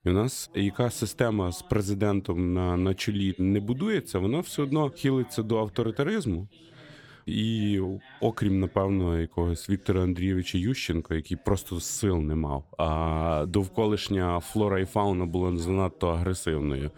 І в нас яка система з президентом на, на чолі не будується, вона все одно хилиться до авторитаризму і. Окрім напевно якогось Віктора Андрійовича Ющенко, який просто сил не мав. А довколишня флора і фауна була занадто агресивною